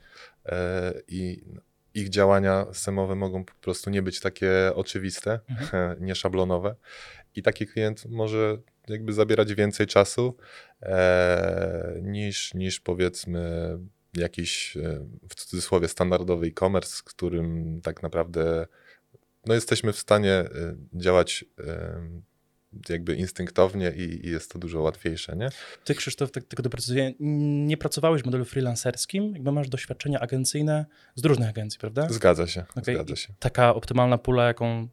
e, i ich działania semowe mogą po prostu nie być takie oczywiste, mhm. nieszablonowe. I taki klient może jakby zabierać więcej czasu e, niż, niż powiedzmy. Jakiś w cudzysłowie standardowy e-commerce, z którym tak naprawdę no, jesteśmy w stanie działać jakby instynktownie i jest to dużo łatwiejsze. Nie? Ty, Krzysztof, tak, tylko doprecyzuję, nie pracowałeś w modelu freelancerskim, bo masz doświadczenia agencyjne z różnych agencji, prawda? Zgadza się. Okay, zgadza się. Taka optymalna pula, jaką,